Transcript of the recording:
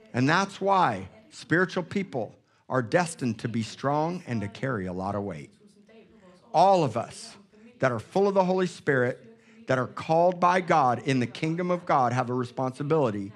And that's why spiritual people are destined to be strong and to carry a lot of weight. All of us that are full of the Holy Spirit, that are called by God in the kingdom of God, have a responsibility